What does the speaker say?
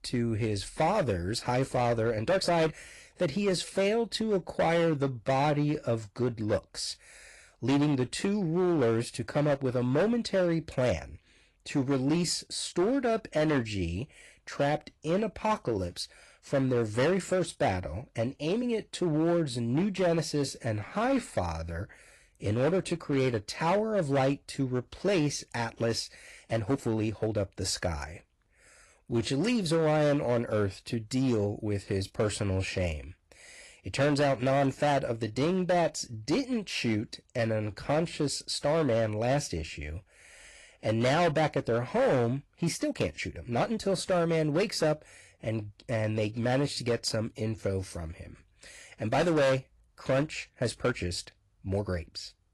to his fathers, High Father and Darkseid, that he has failed to acquire the body of good looks. Leading the two rulers to come up with a momentary plan to release stored up energy trapped in Apocalypse from their very first battle and aiming it towards New Genesis and High Father in order to create a Tower of Light to replace Atlas and hopefully hold up the sky. Which leaves Orion on Earth to deal with his personal shame. It turns out Non-Fat of the Dingbats didn't shoot an unconscious Starman last issue. And now back at their home, he still can't shoot him, not until Starman wakes up and and they manage to get some info from him. And by the way, Crunch has purchased more grapes.